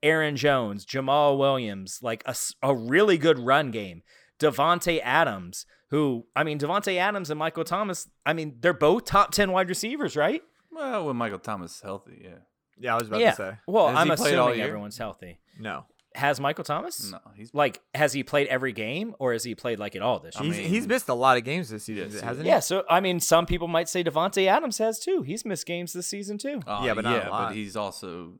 Aaron Jones, Jamal Williams, like a, a really good run game. Devontae Adams, who, I mean, Devontae Adams and Michael Thomas, I mean, they're both top 10 wide receivers, right? Well, when Michael Thomas is healthy, yeah. Yeah, I was about yeah. to say. well, I'm assuming everyone's healthy. No, has Michael Thomas? No, he's like, has he played every game, or has he played like at all this year? He's, I mean, he's missed a lot of games this season, hasn't it. he? Yeah. So, I mean, some people might say Devonte Adams has too. He's missed games this season too. Uh, yeah, but not yeah, a lot. but he's also